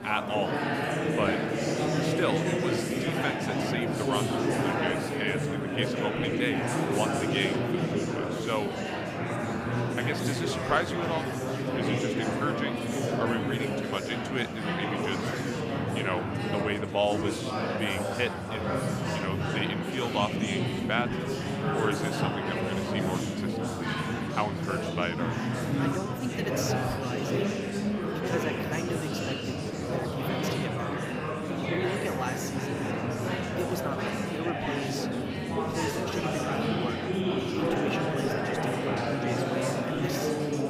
at all. But still, it was the defense that saved the runs for the Blue Jays and, in the case of opening day, won the game for the Blue Jays. So, I guess, does this surprise you at all? is it just encouraging are we reading too much into it is it maybe just you know the way the ball was being hit in you know the infield off the yankees bats or is this something that we're going to see more consistently and how encouraged by it are you i don't think that it's surprising because i kind of expected their defense to get better and when you look at last season it was not very good there were plays plays that should have been made or uh, intuition plays that just didn't go the blue jays way and and this